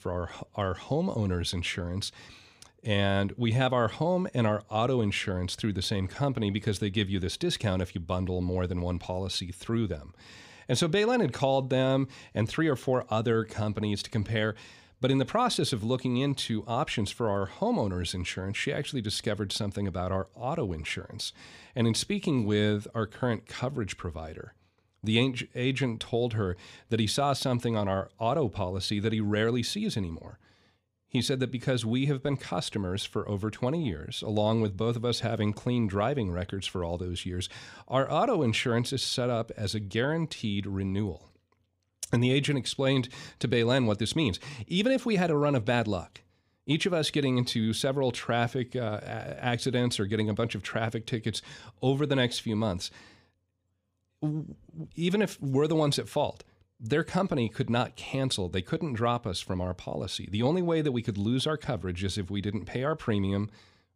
our, our homeowner's insurance. And we have our home and our auto insurance through the same company because they give you this discount if you bundle more than one policy through them. And so Baylen had called them and three or four other companies to compare. But in the process of looking into options for our homeowner's insurance, she actually discovered something about our auto insurance. And in speaking with our current coverage provider, the agent told her that he saw something on our auto policy that he rarely sees anymore. He said that because we have been customers for over 20 years, along with both of us having clean driving records for all those years, our auto insurance is set up as a guaranteed renewal. And the agent explained to Baylen what this means. Even if we had a run of bad luck, each of us getting into several traffic uh, accidents or getting a bunch of traffic tickets over the next few months, even if we're the ones at fault their company could not cancel they couldn't drop us from our policy the only way that we could lose our coverage is if we didn't pay our premium